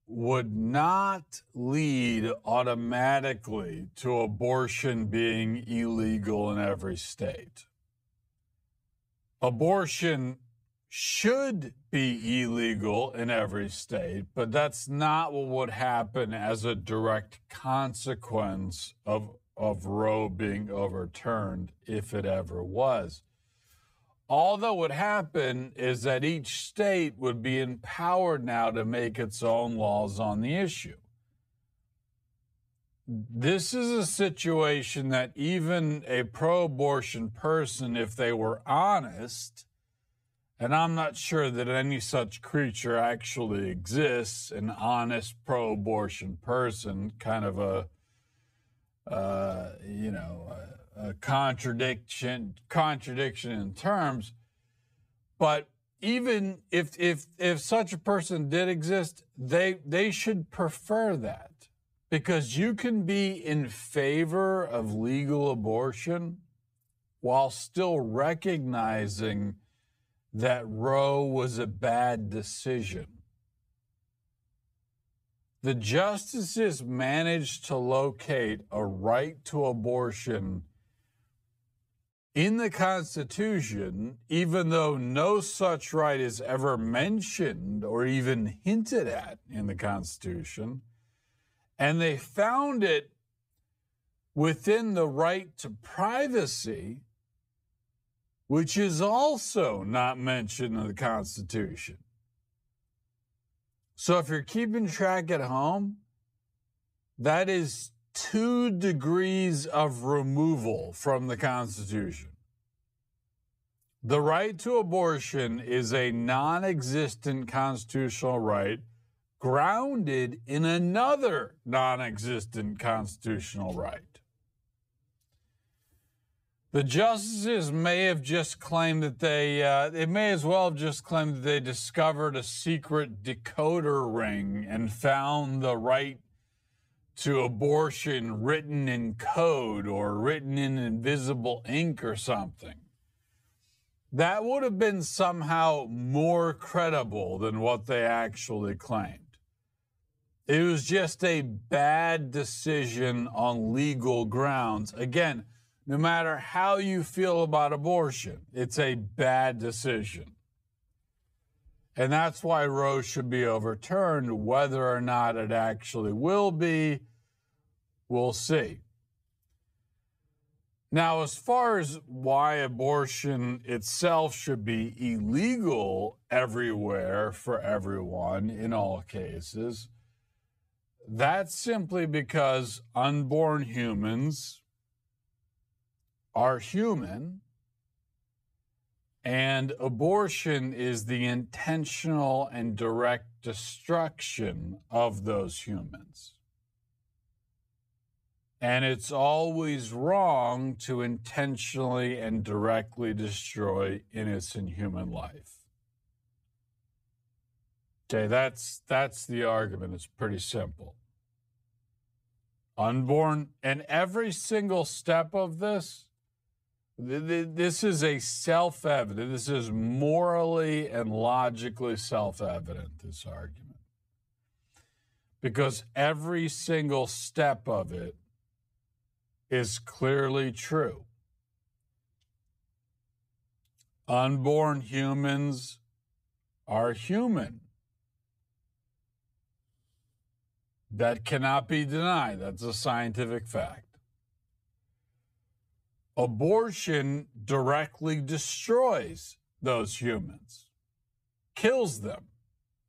would not lead automatically to abortion being illegal in every state. Abortion should be illegal in every state, but that's not what would happen as a direct consequence of, of Roe being overturned, if it ever was. All that would happen is that each state would be empowered now to make its own laws on the issue. This is a situation that even a pro abortion person, if they were honest, and I'm not sure that any such creature actually exists. An honest pro-abortion person, kind of a uh, you know a contradiction, contradiction in terms. But even if, if, if such a person did exist, they, they should prefer that because you can be in favor of legal abortion while still recognizing that Roe was a bad decision. The justices managed to locate a right to abortion in the Constitution, even though no such right is ever mentioned or even hinted at in the Constitution and they found it within the right to privacy which is also not mentioned in the constitution so if you're keeping track at home that is 2 degrees of removal from the constitution the right to abortion is a non-existent constitutional right grounded in another non-existent constitutional right the justices may have just claimed that they uh, they may as well just claim that they discovered a secret decoder ring and found the right to abortion written in code or written in invisible ink or something that would have been somehow more credible than what they actually claimed. It was just a bad decision on legal grounds. Again, no matter how you feel about abortion, it's a bad decision. And that's why Roe should be overturned. Whether or not it actually will be, we'll see. Now, as far as why abortion itself should be illegal everywhere for everyone in all cases, that's simply because unborn humans are human. And abortion is the intentional and direct destruction of those humans. And it's always wrong to intentionally and directly destroy innocent human life. Okay, that's, that's the argument. It's pretty simple. Unborn, and every single step of this, th- th- this is a self evident, this is morally and logically self evident, this argument. Because every single step of it is clearly true. Unborn humans are human. That cannot be denied. That's a scientific fact. Abortion directly destroys those humans, kills them.